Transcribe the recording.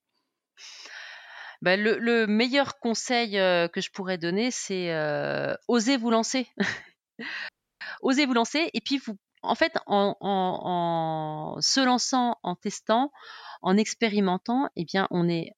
bah le, le meilleur conseil que je pourrais donner c'est euh, osez vous lancer osez vous lancer et puis vous en fait en, en, en se lançant en testant en expérimentant eh bien on est